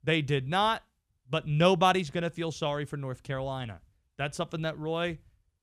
They did not, but nobody's going to feel sorry for North Carolina. That's something that Roy